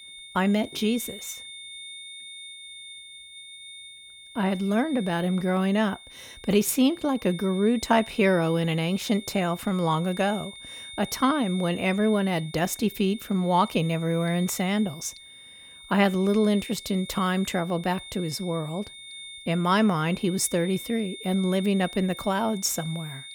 I met Jesus. I had learned about him growing up, but he seemed like a guru type hero in an ancient tale from long ago, a time when everyone had dusty feet from walking everywhere in sandals. I had little interest in time travel back to his world. In my mind, he was 33 and living up in the clouds somewhere.